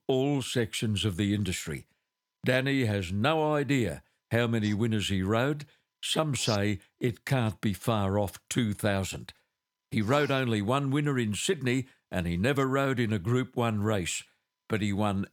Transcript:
all sections of the industry danny has no idea. How many winners he rode? Some say it can't be far off 2,000. He rode only one winner in Sydney and he never rode in a Group 1 race, but he won